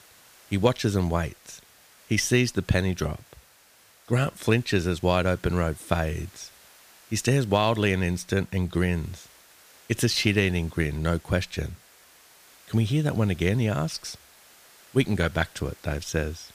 He watches and waits. He sees the penny drop. Grant flinches as wide open road fades. He stares wildly an instant and grins. It's a shit eating grin, no question. Can we hear that one again? He asks. We can go back to it, Dave says.